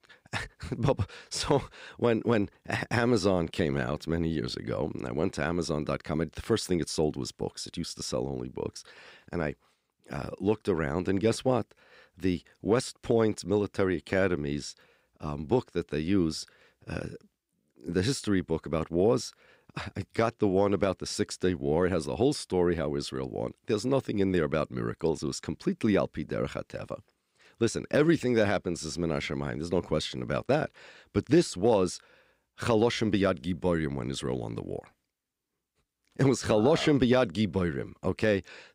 so, when, when Amazon came out many years ago, and I went to Amazon.com, the first thing it sold was books. It used to sell only books. And I uh, looked around, and guess what? The West Point Military Academy's um, book that they use, uh, the history book about wars, I got the one about the Six Day War. It has a whole story how Israel won. There's nothing in there about miracles, it was completely Alpi Listen, everything that happens is mina mind. There's no question about that. But this was chaloshem biyad Borim when Israel won the war. It was chaloshem biyad giborim. Okay,